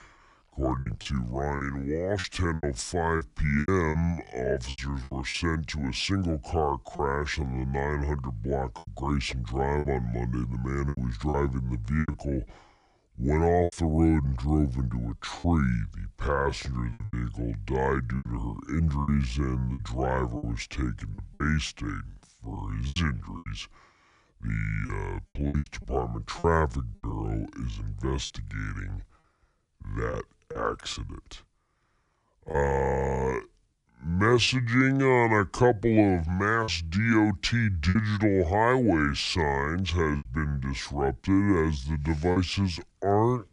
According to Ryan Walsh, 10.05 p.m., officers were sent to a single-car crash on the 900 block of Grayson Drive on Monday. The man who was driving the vehicle went off the road and drove into a tree. The passenger of the vehicle died due to her injuries, and the driver was taken to Bay State for his injuries. The uh, Police Department Traffic Bureau is investigating that accident. Uh messaging on a couple of mass dot digital highway signs has been disrupted as the devices aren't